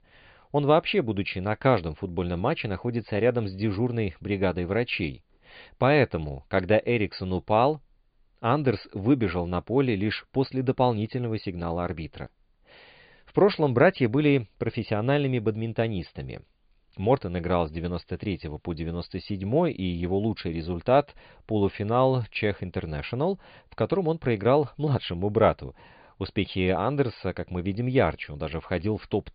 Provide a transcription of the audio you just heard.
Он вообще, будучи на каждом футбольном матче, находится рядом с дежурной бригадой врачей. Поэтому, когда Эриксон упал, Андерс выбежал на поле лишь после дополнительного сигнала арбитра. В прошлом братья были профессиональными бадминтонистами. Мортон играл с 93 по 97 и его лучший результат – полуфинал Чех Интернешнл, в котором он проиграл младшему брату. Успехи Андерса, как мы видим, ярче. Он даже входил в топ-3